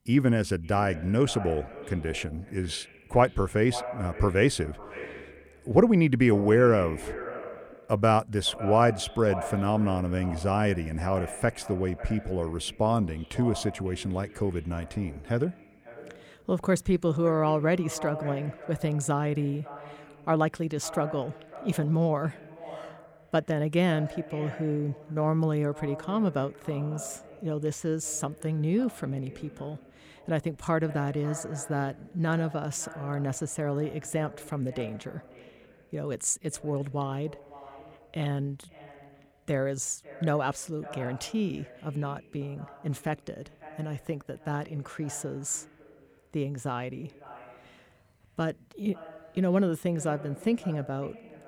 even as a diagnosable condition, is. Quite pervasive. What do we need to be aware of about this widespread phenomenon of anxiety and how it affects the way people are responding to a situation like COVID 19? Heather? Well, of course, people who are already struggling with anxiety are likely to struggle even more. But then again, people who normally are pretty calm about things you know this is something new for many people and i think part of that is is that none of us are necessarily exempt from the danger you know it's it's worldwide and there is no absolute guarantee of not being infected and i think that that increases the anxiety but you, you know one of the things i've been thinking about